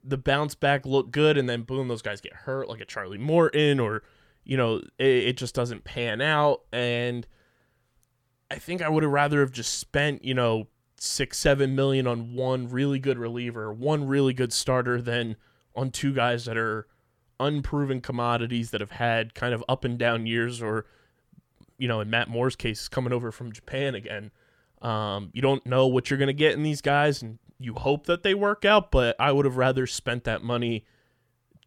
the bounce back looked good, and then boom, those guys get hurt, like a Charlie Morton, or you know, it, it just doesn't pan out. And I think I would have rather have just spent you know six seven million on one really good reliever, one really good starter, than on two guys that are unproven commodities that have had kind of up and down years or you know in Matt Moore's case coming over from Japan again um, you don't know what you're going to get in these guys and you hope that they work out but i would have rather spent that money